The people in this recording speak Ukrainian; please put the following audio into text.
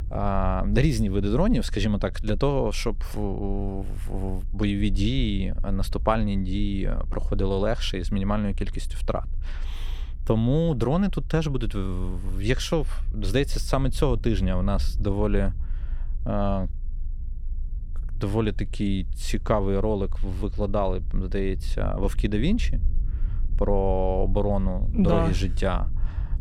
Різні види дронів, скажімо так, для того, щоб бойові дії наступальні дії проходили легше і з мінімальною кількістю втрат. Тому дрони тут теж будуть, якщо здається, саме цього тижня у нас доволі, доволі такий цікавий ролик викладали, здається, «Вовки да Вінчі про оборону дорогі да. життя.